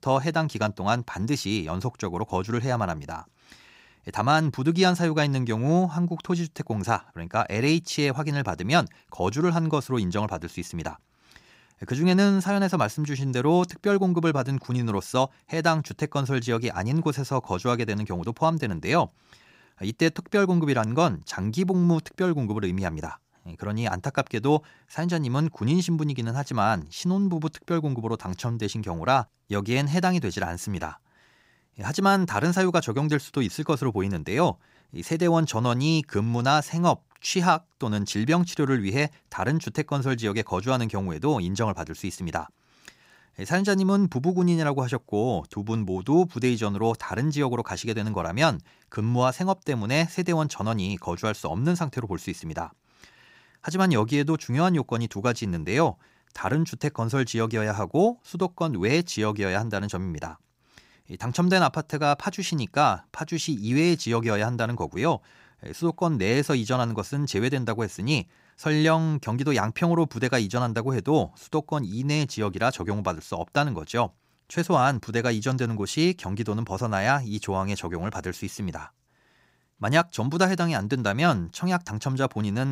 해당 기간 동안 반드시 연속적으로 거주를 해야만 합니다. 다만 부득이한 사유가 있는 경우 한국 토지주택공사 그러니까 LH의 확인을 받으면 거주를 한 것으로 인정을 받을 수 있습니다. 그중에는 사연에서 말씀 주신 대로 특별 공급을 받은 군인으로서 해당 주택 건설 지역이 아닌 곳에서 거주하게 되는 경우도 포함되는데요. 이때 특별 공급이란 건 장기 복무 특별 공급을 의미합니다. 그러니 안타깝게도 사연자님은 군인 신분이기는 하지만 신혼 부부 특별 공급으로 당첨되신 경우라 여기엔 해당이 되질 않습니다. 하지만 다른 사유가 적용될 수도 있을 것으로 보이는데요. 세대원 전원이 근무나 생업, 취학 또는 질병 치료를 위해 다른 주택 건설 지역에 거주하는 경우에도 인정을 받을 수 있습니다. 사연자님은 부부군인이라고 하셨고 두분 모두 부대 이전으로 다른 지역으로 가시게 되는 거라면 근무와 생업 때문에 세대원 전원이 거주할 수 없는 상태로 볼수 있습니다. 하지만 여기에도 중요한 요건이 두 가지 있는데요. 다른 주택 건설 지역이어야 하고 수도권 외 지역이어야 한다는 점입니다. 당첨된 아파트가 파주시니까 파주시 이외의 지역이어야 한다는 거고요 수도권 내에서 이전하는 것은 제외된다고 했으니 설령 경기도 양평으로 부대가 이전한다고 해도 수도권 이내의 지역이라 적용받을 수 없다는 거죠 최소한 부대가 이전되는 곳이 경기도는 벗어나야 이 조항의 적용을 받을 수 있습니다 만약 전부 다 해당이 안 된다면 청약 당첨자 본인은